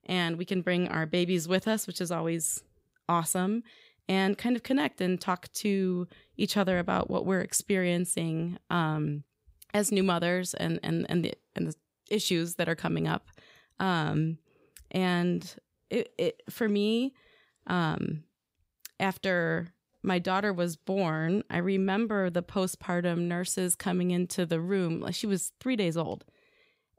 And we can bring our babies with us, which is always awesome, and kind of connect and talk to each other about what we're experiencing um, as new mothers and and and the and the issues that are coming up. Um, and it, it, for me, um, after my daughter was born, I remember the postpartum nurses coming into the room. She was three days old,